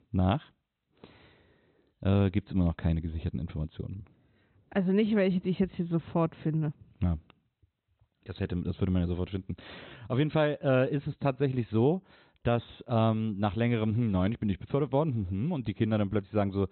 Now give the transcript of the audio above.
nach äh, gibt es immer noch keine gesicherten Informationen. Also nicht, die ich dich jetzt hier sofort finde. Ja, das hätte, das würde man ja sofort finden. Auf jeden Fall äh, ist es tatsächlich so, dass ähm, nach längerem hm, Nein, ich bin nicht befördert worden, hm, und die Kinder dann plötzlich sagen so: